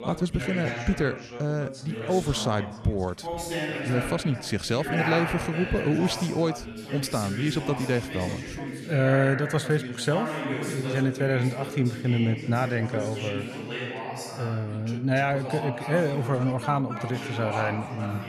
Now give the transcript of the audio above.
Laten we eens beginnen. Pieter, uh, die Oversight Board, die heeft vast niet zichzelf in het leven geroepen. Hoe is die ooit? ontstaan. Wie is op dat idee gekomen? Uh, dat was Facebook zelf. Die zijn in 2018 beginnen met nadenken over... Uh, nou ja, k- k- of er een orgaan op te richten zou zijn om